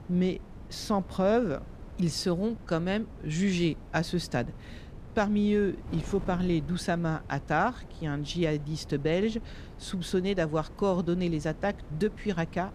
mais sans preuve, ils seront quand même jugés à ce stade. Parmi eux, il faut parler d'Oussama Attar, qui est un djihadiste belge soupçonné d'avoir coordonné les attaques depuis Raqqa